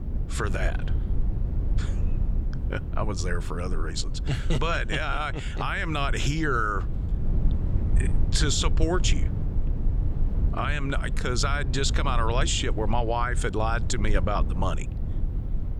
for that." i was there for other reasons but I, I am not here to support you i am not cuz i had just come out of a relationship where my wife had lied to me about the money